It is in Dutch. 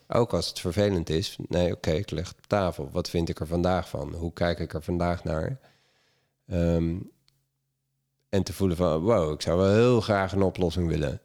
Ook als het vervelend is. Nee, oké, okay, ik leg het op tafel. Wat vind ik er vandaag van? Hoe kijk ik er vandaag naar? Um, en te voelen van: wow, ik zou wel heel graag een oplossing willen.